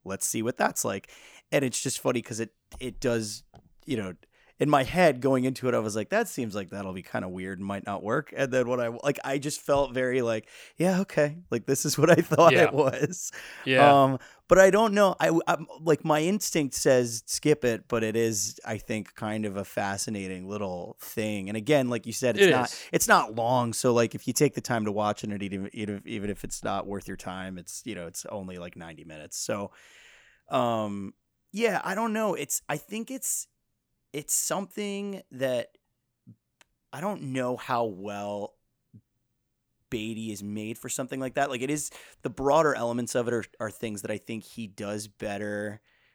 let's see what that's like and it's just funny because it it does you know in my head, going into it, I was like, "That seems like that'll be kind of weird, and might not work." And then, what I like, I just felt very like, "Yeah, okay, like this is what I thought yeah. it was." Yeah. Um, but I don't know. I I'm, like my instinct says skip it, but it is, I think, kind of a fascinating little thing. And again, like you said, it's it not—it's not long. So, like, if you take the time to watch it, even even if it's not worth your time, it's you know, it's only like ninety minutes. So, um, yeah, I don't know. It's I think it's it's something that i don't know how well beatty is made for something like that like it is the broader elements of it are, are things that i think he does better